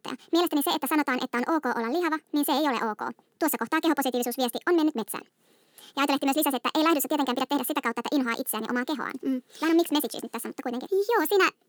Mielestäni se, että sanotaan, että on ok olla lihava, niin se ei ole ok. Tuossa kohtaa kehopositiivisuusviesti on mennyt metsään. Ja Aitolehti myös lisäsi, että ei laihdussa tietenkään pidä tehdä sitä kautta, että inhoaa itseään ja omaa kehoaan. Mm. Vähän on mixed messages nyt tässä, mutta kuitenkin. Joo, siinä...